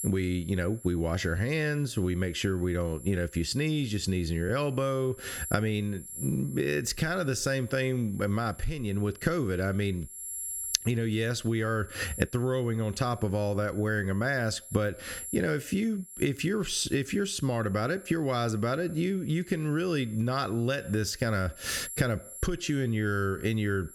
we you know we wash our hands we make sure we don't you know if you sneeze you sneeze in your elbow i mean it's kind of the same thing in my opinion with covid i mean you know yes we are at throwing on top of all that wearing a mask but you know if you if you're if you're smart about it if you're wise about it you you can really not let this kind of kind of put you in your in your